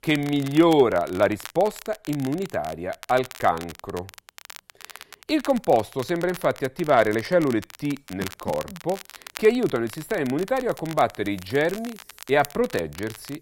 che migliora la risposta immunitaria al cancro. Il composto sembra infatti attivare le cellule T nel corpo, che aiutano il sistema immunitario a combattere i germi e a proteggersi